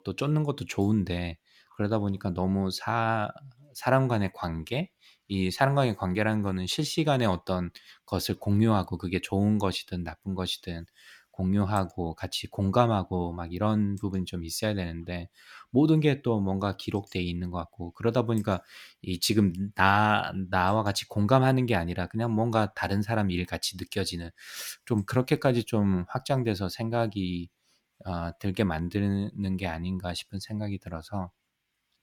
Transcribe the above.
쫓는 것도 좋은데 그러다 보니까 너무 사, 사람 간의 관계, 이 사람 간의 관계라는 거는 실시간에 어떤 것을 공유하고 그게 좋은 것이든 나쁜 것이든 공유하고 같이 공감하고 막 이런 부분 좀 있어야 되는데 모든 게또 뭔가 기록돼 있는 것 같고 그러다 보니까 이 지금 나 나와 같이 공감하는 게 아니라 그냥 뭔가 다른 사람일 같이 느껴지는 좀 그렇게까지 좀 확장돼서 생각이 어, 들게 만드는 게 아닌가 싶은 생각이 들어서